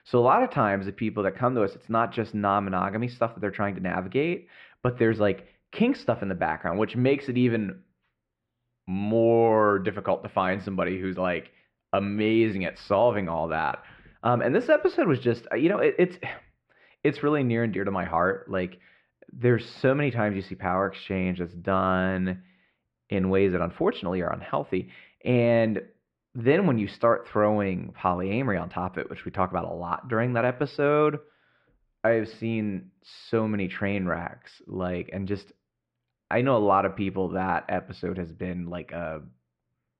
so a lot of times the people that come to us it's not just non-monogamy stuff that they're trying to navigate but there's like kink stuff in the background which makes it even more difficult to find somebody who's like amazing at solving all that um and this episode was just you know it, it's it's really near and dear to my heart like there's so many times you see power exchange that's done in ways that unfortunately are unhealthy. And then when you start throwing polyamory on top of it, which we talk about a lot during that episode, I have seen so many train wrecks. Like, and just I know a lot of people that episode has been like a